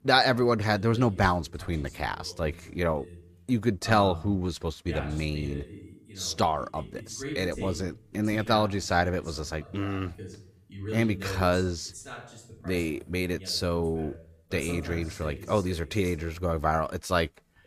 not everyone had there was no balance between the cast like you know you could tell who was supposed to be the main star of this and it wasn't in the anthology side of it was just like mm. and because they made it so the age range for like, oh, these are teenagers going viral. It's like